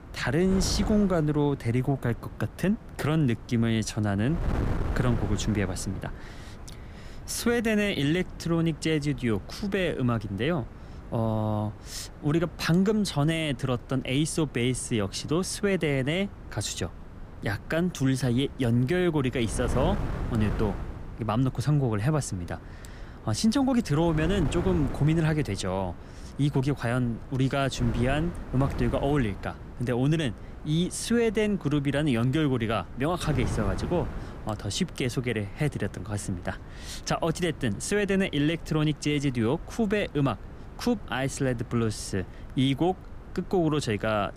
다른 시공간으로 데리고 갈것 같은 그런 느낌을 전하는 그런 곡을 준비해봤습니다. 스웨덴의 일렉트로닉 재즈 듀오 쿠베 음악인데요. 어 우리가 방금 전에 들었던 에이소 베이스 역시도 스웨덴의 가수죠. 약간 둘 사이에 연결고리가 있어서 오늘 또 마음 놓고 선곡을 해봤습니다. 어, 신청곡이 들어오면 조금 고민을 하게 되죠. 이 곡이 과연 우리가 준비한 음악들과 어울릴까. 근데 오늘은 이 스웨덴 그룹이라는 연결고리가 명확하게 있어가지고 어, 더 쉽게 소개를 해드렸던 것 같습니다. 자, 어찌됐든 스웨덴의 일렉트로닉 재즈 듀오 쿱의 음악 쿱아이슬드 블루스 이곡 끝곡으로 저희가